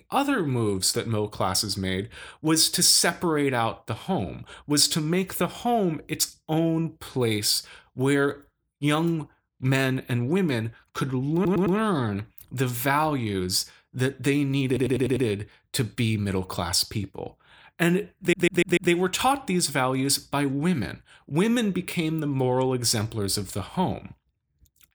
other moves that middle classes made was to separate out the home, was to make the home its own place where young men and women could learn the values that they needed to be middle class people, and they were taught these values by women. Women became the moral exemplars of the home,